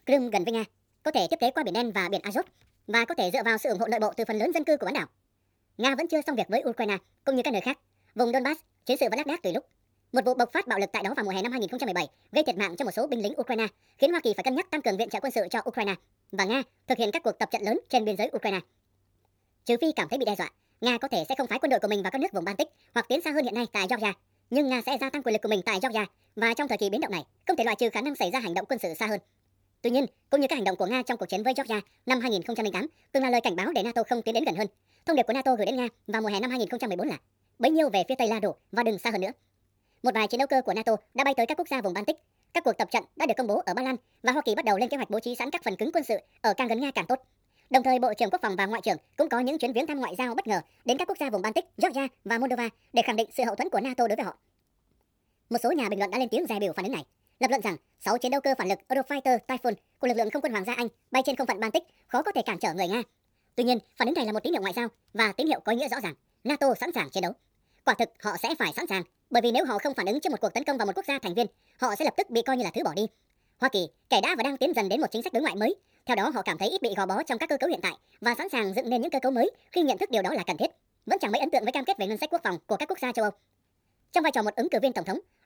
Crimea gần với Nga, có thể tiếp tế qua Biển Đen và Biển Azov và có thể dựa vào sự ủng hộ nội bộ từ phần lớn dân cư của bán đảo. Nga vẫn chưa xong việc với Ukraine cũng như các nơi khác. Vùng Donbass, chiến sự vẫn lác đác tùy lúc một vụ bộc phát bạo lực tại đó vào mùa hè năm 2017 gây thiệt mạng cho một số binh lính Ukraine, khiến Hoa Kỳ phải cân nhắc tăng cường viện trợ quân sự cho Ukraine và Nga thực hiện các cuộc tập trận lớn trên biên giới Ukraine. Trừ phi cảm thấy bị đe dọa, Nga có thể sẽ không phái quân đội của mình vào các nước vùng Baltic hoặc tiến xa hơn hiện nay tại Georgia, nhưng Nga sẽ gia tăng quyền lực của mình tại Georgia và trong thời kỳ biến động này, không thể loại trừ khả năng xảy ra hành động quân sự xa hơn. Tuy nhiên, cũng như các hành động của Nga trong cuộc chiến với Georgia năm 2008, từng là lời cảnh báo để NATO không tiến đến gần hơn. Thông điệp của NATO gửi đến Nga vào mùa hè năm 2014 là Bấy nhiêu về phía Tây là đủ và đừng xa hơn nữa. Một vài chiến đấu cơ của NATO đã bay tới các quốc gia vùng Baltic. Các cuộc tập trận đã được công bố ở Ba Lan và Hoa Kỳ bắt đầu lên kế hoạch bố trí sẵn các phần cứng quân sự ở càng gần Nga càng tốt. Đồng thời, Bộ trưởng Quốc phòng và Ngoại trưởng cũng có những chuyến viếng thăm ngoại giao bất ngờ đến các quốc gia vùng Baltic, Georgia và Moldova để khẳng định sự hậu thuẫn của NATO đối với họ. Một số nhà bình luận đã lên tiếng dài biểu phản ứng này, lập luận rằng 6 chiến đấu cơ phản lực Eurofighter Typhoon của lực lượng không quân Hoàng gia Anh bay trên không phận Baltic khó có thể cản trở người Nga. Tuy nhiên, phản ứng này là một tín hiệu ngoại giao và tín hiệu có ý nghĩa rõ ràng. NATO sẵn sàng chiến đấu quả thực họ sẽ phải sẵn sàng, bởi vì nếu họ không phản ứng trước một cuộc tấn công vào một quốc gia thành viên, họ sẽ lập tức bị coi như là thứ bỏ đi. Hoa Kỳ, kẻ đã và đang tiến dần đến một chính sách đối ngoại mới, theo đó họ cảm thấy ít bị gò bó trong các cơ cấu hiện tại và sẵn sàng dựng nên những cơ cấu mới khi nhận thức điều đó là cần thiết. Vẫn chẳng mấy ấn tượng với cam kết về ngân sách quốc phòng của các quốc gia châu Âu. Trong vai trò một ứng cử viên tổng thống,